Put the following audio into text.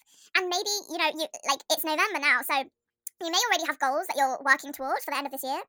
and maybe, you know, you like it's November now. So, you may already have goals that you're working towards for the end of this year.